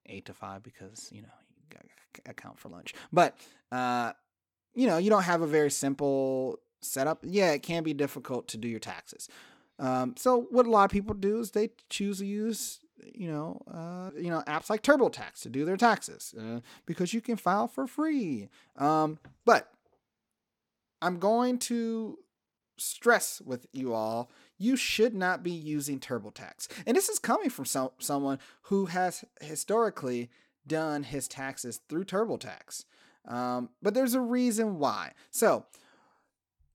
eight to five because you know Account for lunch, but uh, you know you don't have a very simple setup. Yeah, it can be difficult to do your taxes. Um, so what a lot of people do is they choose to use you know uh, you know apps like TurboTax to do their taxes uh, because you can file for free. Um, but I'm going to stress with you all: you should not be using TurboTax, and this is coming from so- someone who has historically done his taxes through TurboTax. Um but there's a reason why. So